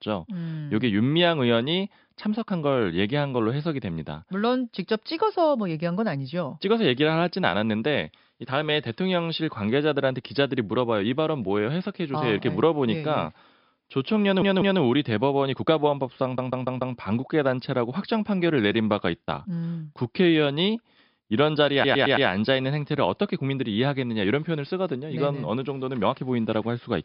이게 음. 윤미향 의원이 참석한 걸 얘기한 걸로 해석이 됩니다. 물론 직접 찍어서 뭐 얘기한 건 아니죠. 찍어서 얘기를 하진 않았는데, 이 다음에 대통령실 관계자들한테 기자들이 물어봐요. 이 발언 뭐예요? 해석해주세요. 아, 이렇게 에, 물어보니까, 예, 조총년은 우리 대법원이 국가보안법상 반국계단체라고 확정 판결을 내린 바가 있다. 음. 국회의원이 이런 자리에 앉아있는 행태를 어떻게 국민들이 이해하겠느냐 이런 표현을 쓰거든요. 이건 네네. 어느 정도는 명확해 보인다라고 할 수가